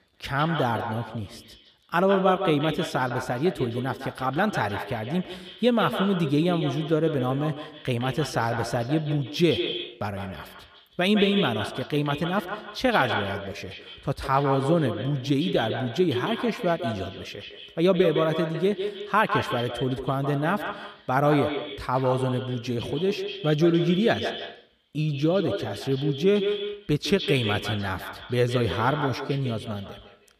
کم دردناک نیست علاوه بر قیمت سر سری تولید نفت که قبلا تعریف کردیم یه مفهوم دیگه ای هم وجود داره به نام قیمت سر سری بودجه برای نفت و این به این معناست که قیمت نفت چقدر باید باشه تا توازن بودجه در بودجه هر کشور ایجاد بشه و یا به عبارت دیگه هر کشور تولید کننده نفت برای توازن بودجه خودش و جلوگیری از ایجاد کسر بودجه به چه قیمت نفت به ازای هر بشکه نیازمنده